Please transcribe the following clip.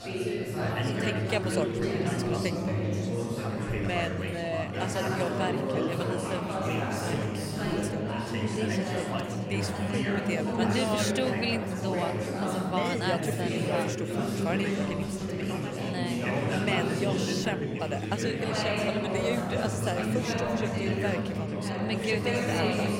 Alltså tänka på saker som jag kanske inte skulle ha tänkt på. Mm. Men alltså att jag verkligen, när jag var liten ville jag ju verkligen ha en Det är så sjukt. Det är sjukt sjukt tv Men du jag, förstod väl inte då Alltså var nej, jag, tror för det jag var... förstår fortfarande inte, jag kan inte sätta mig in i det. Nej. Men jag kämpade, alltså, eller kämpade, men det jag gjorde, alltså så här, först så försökte jag verkligen få anorexi. Men då gud det är så, det, är